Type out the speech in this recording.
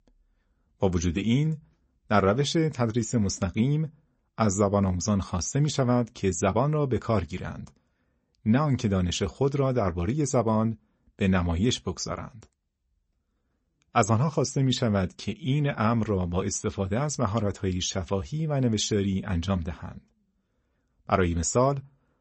با وجود این، در روش تدریس مستقیم از زبان آموزان خواسته می شود که زبان را به کار گیرند. نه آنکه دانش خود را درباره زبان به نمایش بگذارند از آنها خواسته می شود که این امر را با استفاده از مهارت شفاهی و نوشتاری انجام دهند برای مثال